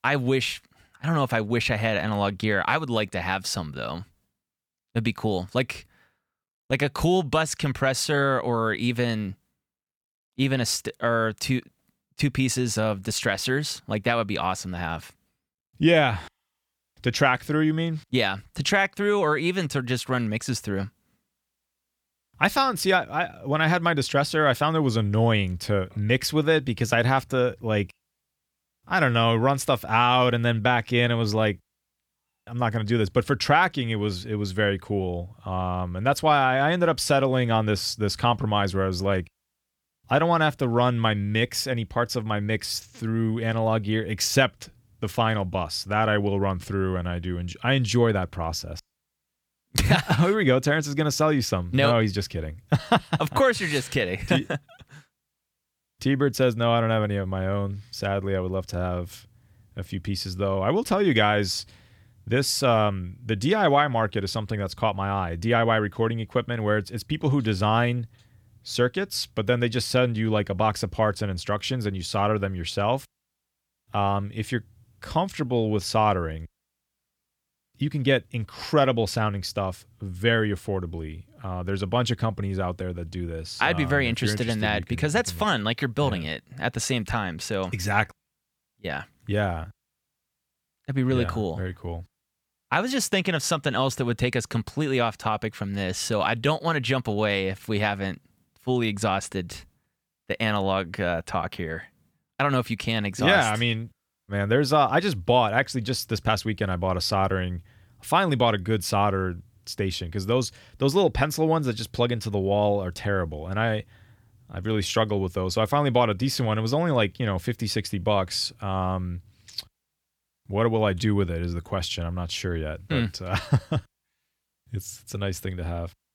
I wish—I don't know if I wish I had analog gear. I would like to have some, though. It'd be cool, like, like a cool bus compressor, or even, even a st- or two, two pieces of distressors. Like that would be awesome to have. Yeah, to track through, you mean? Yeah, to track through, or even to just run mixes through i found see I, I, when i had my distressor i found it was annoying to mix with it because i'd have to like i don't know run stuff out and then back in it was like i'm not going to do this but for tracking it was it was very cool um, and that's why I, I ended up settling on this this compromise where i was like i don't want to have to run my mix any parts of my mix through analog gear except the final bus that i will run through and i do enj- i enjoy that process here we go Terrence is gonna sell you some nope. no he's just kidding of course you're just kidding T- T-bird says no I don't have any of my own sadly I would love to have a few pieces though I will tell you guys this um, the DIY market is something that's caught my eye DIY recording equipment where it's, it's people who design circuits but then they just send you like a box of parts and instructions and you solder them yourself um, if you're comfortable with soldering, you can get incredible sounding stuff very affordably. Uh, there's a bunch of companies out there that do this. I'd uh, be very interested, interested in that because that's fun. Like you're building yeah. it at the same time. So exactly. Yeah. Yeah. That'd be really yeah, cool. Very cool. I was just thinking of something else that would take us completely off topic from this. So I don't want to jump away if we haven't fully exhausted the analog uh, talk here. I don't know if you can exhaust. Yeah, I mean. Man, there's. A, I just bought actually just this past weekend. I bought a soldering. Finally, bought a good solder station because those those little pencil ones that just plug into the wall are terrible. And I I've really struggled with those. So I finally bought a decent one. It was only like you know 50 60 bucks. Um, what will I do with it? Is the question. I'm not sure yet. But mm. uh, it's it's a nice thing to have.